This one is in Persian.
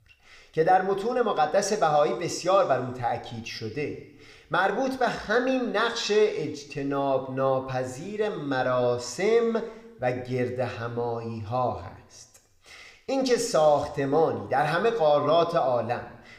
که در متون مقدس بهایی بسیار بر اون تأکید شده مربوط به همین نقش اجتناب ناپذیر مراسم و گرد همایی ها هست اینکه ساختمانی در همه قارات عالم